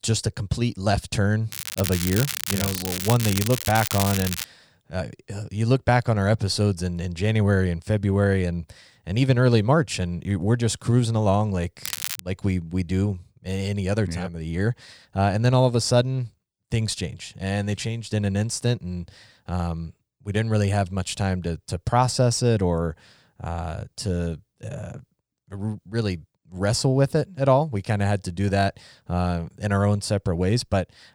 just a complete left turn of a year. You yes. know, well, one that you look back on and uh, you look back on our episodes in, in January and February and, and even early March, and we're just cruising along like like we, we do any other time yeah. of the year, uh, and then all of a sudden things change and they changed in an instant and um, we didn't really have much time to to process it or uh, to uh, r- really wrestle with it at all. We kind of had to do that uh, in our own separate ways. but